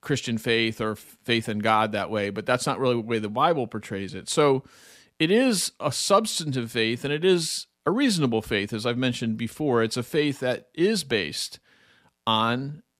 Christian faith or f- faith in God that way, but that's not really the way the Bible portrays it. So it is a substantive faith and it is a reasonable faith as I've mentioned before. It's a faith that is based on